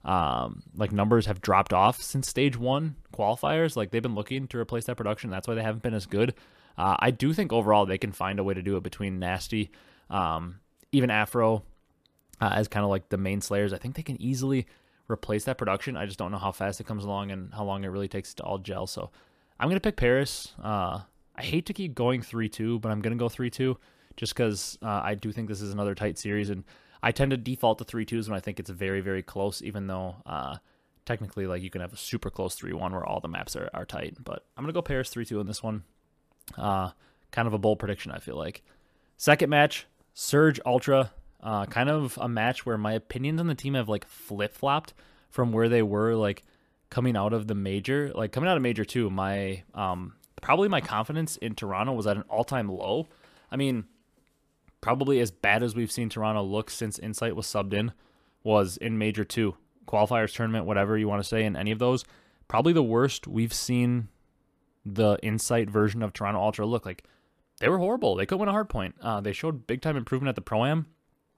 like, numbers have dropped off since stage one qualifiers. Like, they've been looking to replace that production. That's why they haven't been as good. Uh, I do think overall they can find a way to do it between Nasty, um, even Afro, uh, as kind of like the main Slayers. I think they can easily replace that production. I just don't know how fast it comes along and how long it really takes to all gel. So, I'm going to pick Paris. Uh, I hate to keep going 3 2, but I'm going to go 3 2 just because uh, i do think this is another tight series and i tend to default to three twos when i think it's very very close even though uh, technically like you can have a super close three one where all the maps are, are tight but i'm gonna go paris three two in this one uh, kind of a bold prediction i feel like second match surge ultra uh, kind of a match where my opinions on the team have like flip flopped from where they were like coming out of the major like coming out of major two my um probably my confidence in toronto was at an all time low i mean Probably as bad as we've seen Toronto look since Insight was subbed in was in Major Two qualifiers, tournament, whatever you want to say, in any of those. Probably the worst we've seen the Insight version of Toronto Ultra look like they were horrible. They could win a hard point. Uh, they showed big time improvement at the Pro Am.